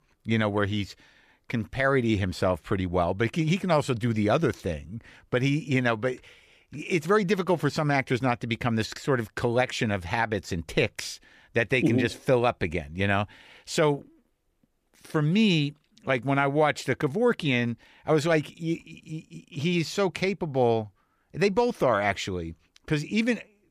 You know, where he's. Can parody himself pretty well, but he can also do the other thing. But he, you know, but it's very difficult for some actors not to become this sort of collection of habits and ticks that they can mm-hmm. just fill up again. You know, so for me, like when I watched the Kavorkian, I was like, he, he, he's so capable. They both are actually because even